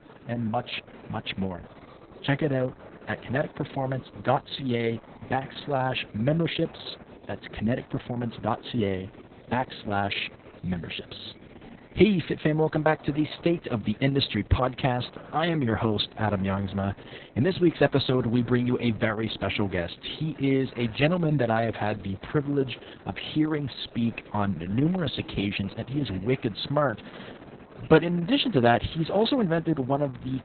and much, much more. Check it out at kineticperformance.ca/backslash/memberships. That's kineticperformance.ca/backslash/memberships. Hey, Fit Fam! Welcome back to the State of the Industry podcast. I am your host, Adam Yangsma. In this week's episode, we bring you a very special guest. He is a gentleman that I have had the privilege of hearing speak on numerous occasions, and he is wicked smart but in addition to that he's also invented one of the